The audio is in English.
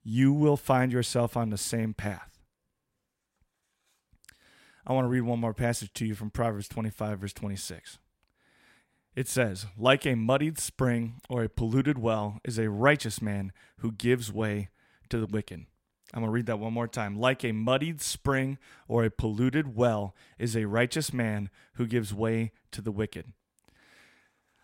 you will find yourself on the same path i want to read one more passage to you from proverbs 25 verse 26 it says like a muddied spring or a polluted well is a righteous man who gives way to the wicked i'm going to read that one more time like a muddied spring or a polluted well is a righteous man who gives way to the wicked.